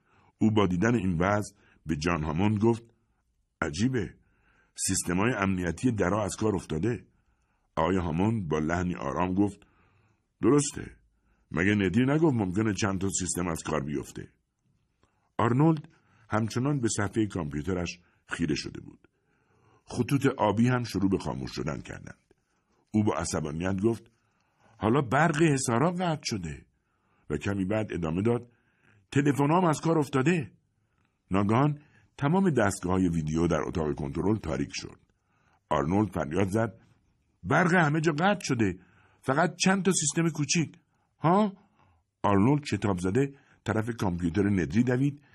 او با دیدن این وضع به جان هامون گفت عجیبه سیستمای امنیتی درا از کار افتاده آقای هامون با لحنی آرام گفت درسته مگه ندی نگفت ممکنه چند تا سیستم از کار بیفته؟ آرنولد همچنان به صفحه کامپیوترش خیره شده بود. خطوط آبی هم شروع به خاموش شدن کردند. او با عصبانیت گفت حالا برق حسارا قطع شده و کمی بعد ادامه داد تلفن هم از کار افتاده. ناگان تمام دستگاه های ویدیو در اتاق کنترل تاریک شد. آرنولد فریاد زد برق همه جا قطع شده فقط چند تا سیستم کوچیک ها؟ آرنولد کتاب زده طرف کامپیوتر ندری دوید